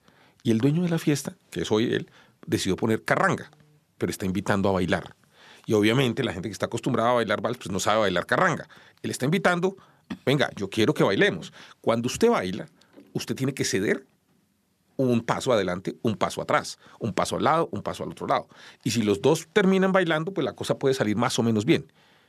y el dueño de la fiesta, que es hoy él, decidió poner carranga, pero está invitando a bailar. Y obviamente la gente que está acostumbrada a bailar vals pues no sabe bailar carranga. Él está invitando, venga, yo quiero que bailemos. Cuando usted baila, usted tiene que ceder un paso adelante, un paso atrás, un paso al lado, un paso al otro lado. Y si los dos terminan bailando, pues la cosa puede salir más o menos bien.